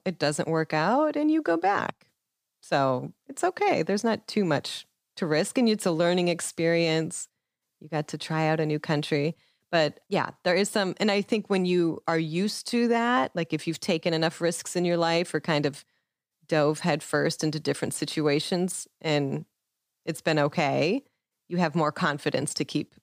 It doesn't work out and you go back. So it's okay. There's not too much to risk and it's a learning experience. You got to try out a new country. But yeah, there is some. And I think when you are used to that, like if you've taken enough risks in your life or kind of dove headfirst into different situations and it's been okay. You have more confidence to keep